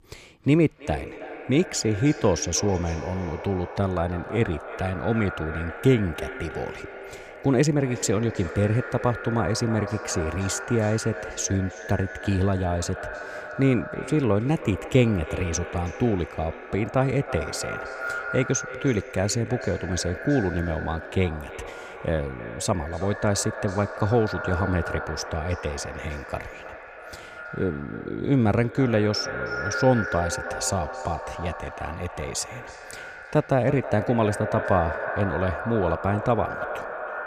Nimittäin Miksi hitossa Suomeen on tullut tällainen erittäin omituinen kenkätivoli? Kun esimerkiksi on jokin perhetapahtuma, esimerkiksi ristiäiset, synttärit, kihlajaiset, niin silloin nätit kengät riisutaan tuulikaappiin tai eteiseen. Eikö tyylikkääseen pukeutumiseen kuulu nimenomaan kengät? Samalla voitaisiin sitten vaikka housut ja hamet ripustaa eteisen henkariin. Ymmärrän kyllä, jos sontaiset saappaat jätetään eteiseen. Tätä erittäin kummallista tapaa en ole muualla päin tavannut.